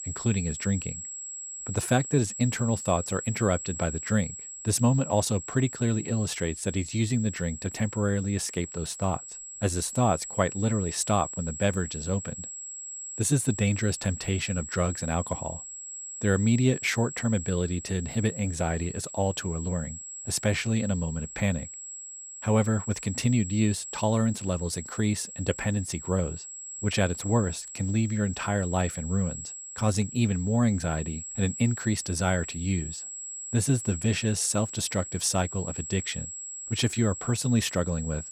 including his drinking. But the fact that his internal thoughts are interrupted by the drink, this moment also pretty clearly illustrates that he's using the drink to temporarily escape those thoughts, as his thoughts quite literally stop when the beverage is opened. This is the dangerous temptation of drugs and alcohol. Their immediate, short term ability to inhibit anxiety is all too alluring, especially in a moment of panic. However, with continued use, tolerance levels increase and dependency grows, which at its worst can leave your entire life in ruins, causing even more anxiety and an increased desire to use. This is the vicious, self destructive cycle of addiction, which, if you are personally struggling with,